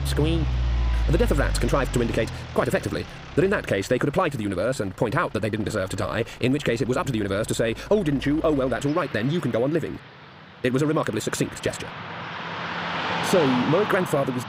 Squeak. The death of rats contrived to indicate, quite effectively, that in that case they could apply to the universe and point out that they didn't deserve to die, in which case it was up to the universe to say, Oh, didn't you? Oh, well, that's all right then. You can go on living. It was a remarkably succinct gesture. So, my grandfather was